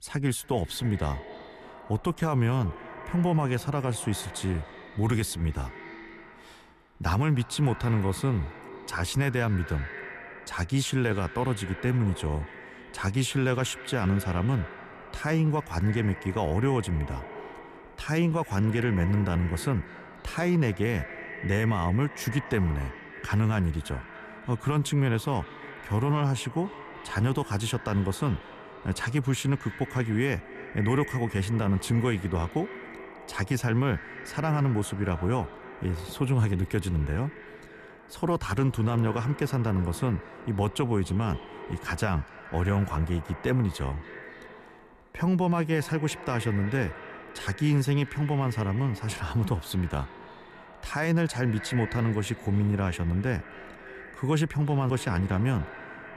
사귈 수도 없습니다. 어떻게 하면 평범하게 살아갈 수 있을지 모르겠습니다. 남을 믿지 못하는 것은 자신에 대한 믿음, 자기 신뢰가 떨어지기 때문이죠. 자기 신뢰가 쉽지 않은 사람은 타인과 관계 맺기가 어려워집니다. 타인과 관계를 맺는다는 것은 타인에게 내 마음을 주기 때문에 가능한 일이죠 그런 측면에서 결혼을 하시고 자녀도 가지셨다는 것은 자기 불신을 극복하기 위해 노력하고 계신다는 증거이기도 하고 자기 삶을 사랑하는 모습이라고요 소중하게 느껴지는데요 서로 다른 두 남녀가 함께 산다는 것은 이 멋져 보이지만 이 가장 어려운 관계이기 때문이죠 평범하게 살고 싶다 하셨는데 자기 인생이 평범한 사람은 사실 아무도 없습니다. 타인을 잘 믿지 못하는 것이 고민이라 하셨는데 그것이 평범한 것이 아니라면